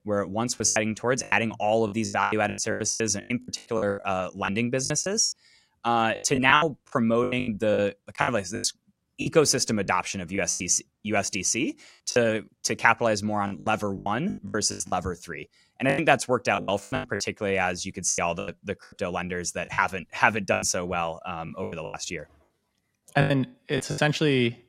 it once was heading towards adding all of these value added services, and in particular, uh, lending businesses, uh, to now promoting the kind of like this. Ecosystem adoption of USDC, USDC to, to capitalize more on lever one versus lever three, and I think that's worked out well for them. Particularly as you can see, all the the crypto lenders that haven't haven't done so well um, over the last year. And then it's essentially,